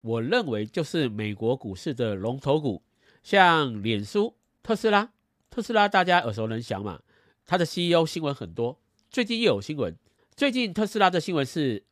我认为就是美国股市的龙头股，像脸书、特斯拉。特斯拉大家耳熟能详嘛，它的 CEO 新闻很多，最近又有新闻。最近特斯拉的新闻是